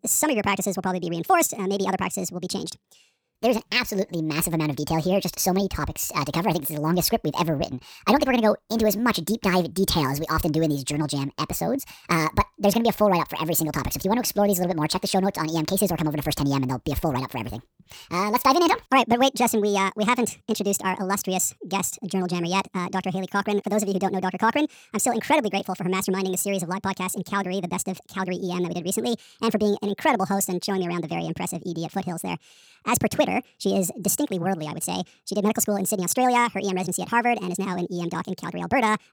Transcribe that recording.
some of your practices will probably be reinforced. Uh, maybe other practices will be changed. There is an absolutely massive amount of detail here, just so many topics uh, to cover. I think this is the longest script we've ever written. I don't think we're going to go into as much deep dive detail as we often do in these journal jam episodes, uh, but there's going to be a full write up for every single topic. So if you want to explore these a little bit more, check the show notes on EM cases or come over to first 10 EM and there'll be a full write up for everything. Uh, let's dive in, Anton. All right, but wait, Justin, we uh, we haven't introduced our illustrious guest, Journal Jammer, yet, uh, Dr. Haley Cochrane. For those of you who don't know Dr. Cochran, I'm still incredibly grateful for her masterminding the series of live podcasts in Calgary, the best of Calgary EM that we did recently, and for being an incredible host and showing me around the very impressive ED at Foothills there. As per Twitter, she is distinctly worldly, I would say. She did medical school in Sydney, Australia, her EM residency at Harvard, and is now an EM doc in Calgary, Alberta,